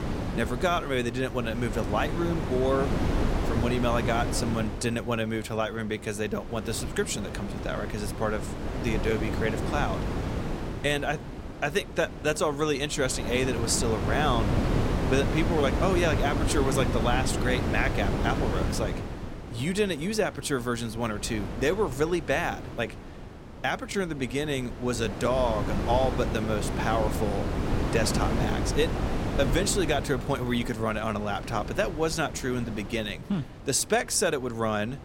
never got, or maybe they didn't want to move to Lightroom. Or from one email I got, someone didn't want to move to Lightroom because they don't want the subscription that comes with that, right? Because it's part of the Adobe Creative Cloud. And I, I think that that's all really interesting. A that it was still around, but people were like, "Oh yeah, like Aperture was like the last great Mac app Apple wrote." It's like you didn't use Aperture versions one or two; they were really bad. Like. Aperture in the beginning was a dog on all but the most powerful desktop Macs. It eventually got to a point where you could run it on a laptop, but that was not true in the beginning. Hmm. The spec said it would run,